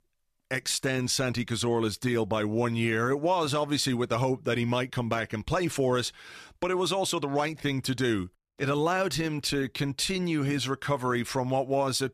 extend Santi Cazorla's deal by one year, it was obviously with the hope that he might come back and play for us, but it was also the right thing to do. It allowed him to continue his recovery from what was a